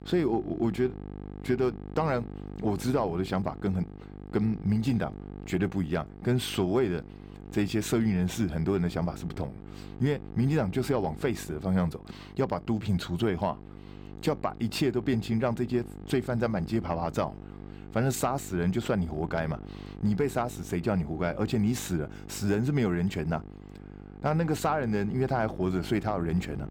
所以我，我我觉得，觉得当然，我知道我的想法跟很跟民进党绝对不一样，跟所谓的这些社运人士很多人的想法是不同。的，因为民进党就是要往废死的方向走，要把毒品除罪化。就要把一切都变清，让这些罪犯在满街爬爬照，反正杀死人就算你活该嘛。你被杀死，谁叫你活该？而且你死了，死人是没有人权的、啊。那那个杀人的人，因为他还活着，所以他有人权呢、啊